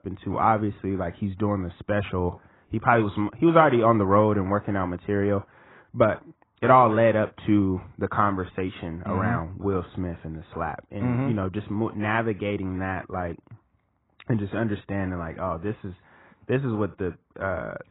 into obviously like he's doing the special, he probably was he was already on the road and working out material, but it all led up to the conversation mm-hmm. around Will Smith and the slap, and mm-hmm. you know just navigating that like, and just understanding like, oh, this is. This is what the